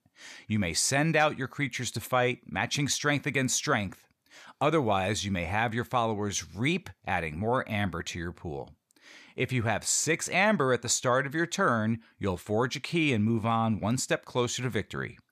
You may send out your creatures to fight, matching strength against strength. Otherwise, you may have your followers reap, adding more amber to your pool. If you have six amber at the start of your turn, you'll forge a key and move on one step closer to victory.